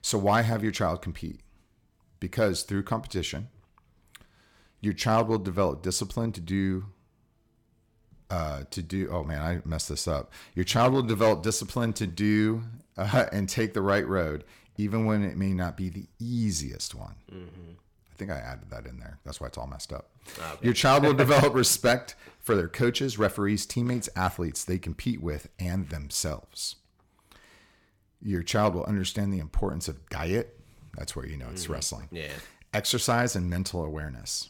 So why have your child compete? Because through competition, your child will develop discipline to do uh, to do oh man, I messed this up. Your child will develop discipline to do uh, and take the right road even when it may not be the easiest one. mm mm-hmm. Mhm. I think I added that in there. That's why it's all messed up. Oh, Your man. child will develop respect for their coaches, referees, teammates, athletes they compete with and themselves. Your child will understand the importance of diet. That's where you know it's mm. wrestling. Yeah. Exercise and mental awareness.